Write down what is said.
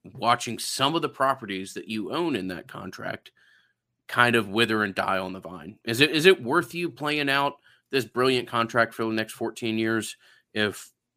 watching some of the properties that you own in that contract kind of wither and die on the vine? Is it is it worth you playing out this brilliant contract for the next fourteen years if